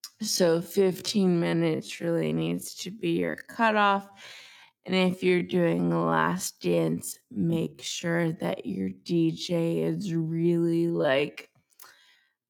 So, 15 minutes really needs to be your cutoff. And if you're doing a last dance, make sure that your DJ is really like,